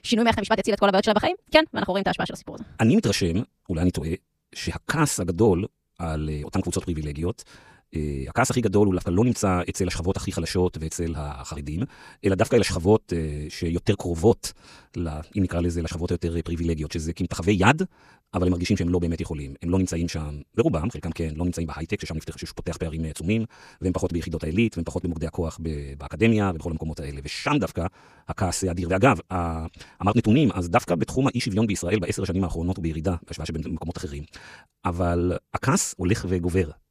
מערכת המשפט יציל את כל הבעיות שלהם בחיים? כן, ואנחנו רואים את ההשפעה של הסיפור הזה. אני מתרשם, אולי אני טועה, שהכעס הגדול על אותן קבוצות פריבילגיות הכעס הכי גדול הוא דווקא לא נמצא אצל השכבות הכי חלשות ואצל החרדים, אלא דווקא אל השכבות שיותר קרובות, לה, אם נקרא לזה, לשכבות היותר פריבילגיות, שזה כמתחווי יד, אבל הם מרגישים שהם לא באמת יכולים. הם לא נמצאים שם, ברובם, חלקם כן, לא נמצאים בהייטק, ששם הוא פותח פערים עצומים. והם פחות ביחידות העילית, והם פחות במוקדי הכוח ב- באקדמיה ובכל המקומות האלה. ושם דווקא הכעס אדיר. ואגב, ה- אמרת נתונים, אז דווקא בתחום האי-שוויון בישראל בעשר השנים האחרונות הוא בירידה, בהשוואה שבמקומות אחרים. אבל הכעס הולך וגובר